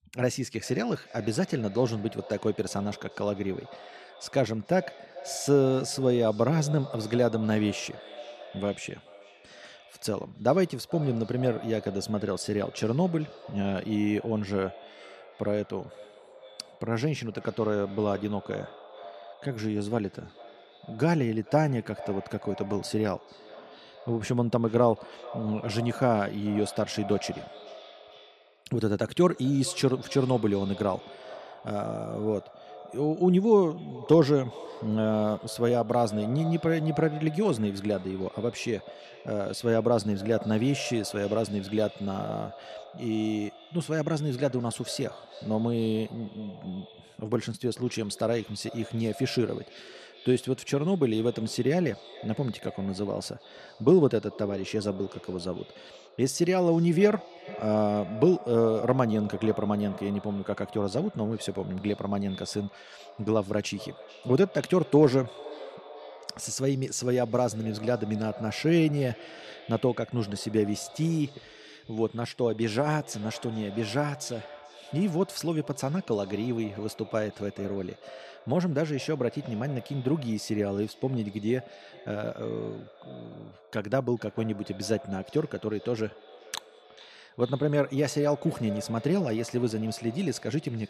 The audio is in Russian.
российских сериалах обязательно должен быть вот такой персонаж как Калагривый, скажем так с своеобразным взглядом на вещи вообще в целом давайте вспомним например я когда смотрел сериал чернобыль и он же про эту про женщину то которая была одинокая как же ее звали-то? Галя или Таня как-то вот какой-то был сериал. В общем, он там играл жениха ее старшей дочери. Вот этот актер. И в Чернобыле он играл. А, вот у, у него тоже э, своеобразный не не про не про религиозные взгляды его а вообще э, своеобразный взгляд на вещи своеобразный взгляд на и ну своеобразные взгляды у нас у всех но мы в большинстве случаев стараемся их не афишировать то есть вот в чернобыле и в этом сериале напомните как он назывался был вот этот товарищ я забыл как его зовут из сериала универ был э, Романенко, Глеб Романенко, я не помню, как актера зовут, но мы все помним, Глеб Романенко, сын главврачихи. Вот этот актер тоже со своими своеобразными взглядами на отношения, на то, как нужно себя вести, вот, на что обижаться, на что не обижаться. И вот в слове пацана Калагривый выступает в этой роли. Можем даже еще обратить внимание на какие-нибудь другие сериалы и вспомнить, где, э, э, когда был какой-нибудь обязательно актер, который тоже вот, например, я сериал «Кухня» не смотрел, а если вы за ним следили, скажите мне,